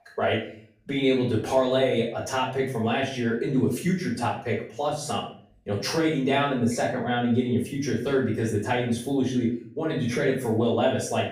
right? Being able to parlay a top pick from last year into a future top pick plus some. You know, trading down in the second round and getting a future third because the Titans foolishly wanted to trade up for Will Levis like